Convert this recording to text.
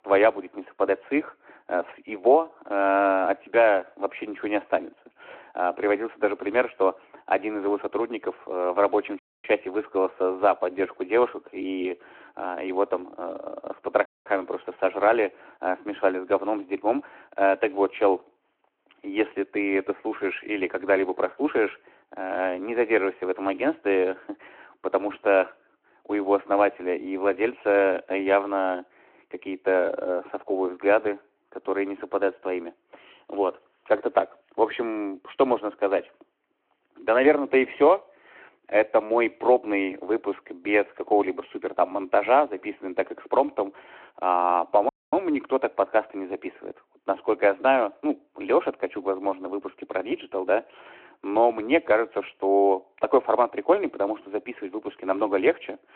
твоя будет не совпадать с их, с его от тебя вообще ничего не останется. Приводился даже пример, что один из его сотрудников в рабочем чате высказался за поддержку девушек и его там с потрохами просто сожрали, смешали с говном, с дерьмом. Так вот, чел, если ты это слушаешь или когда-либо прослушаешь, не задерживайся в этом агентстве, потому что у его основателя и владельца явно какие-то совковые взгляды, которые не совпадают с твоими. Вот, как-то так. В общем, что можно сказать? Да, наверное, это и все. Это мой пробный выпуск без какого-либо супер там монтажа, записанный так как с промптом. А, по-моему, никто так подкасты не записывает. Вот, насколько я знаю, ну, Леша Ткачук, возможно, выпуски про Digital, да, но мне кажется, что такой формат прикольный, потому что записывать выпуски намного легче.